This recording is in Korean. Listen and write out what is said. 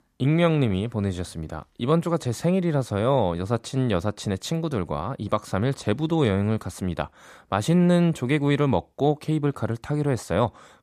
익명님이 보내주셨습니다. 이번 주가 제 생일이라서요. 여사친, 여사친의 친구들과 2박 3일 제부도 여행을 갔습니다. 맛있는 조개구이를 먹고 케이블카를 타기로 했어요.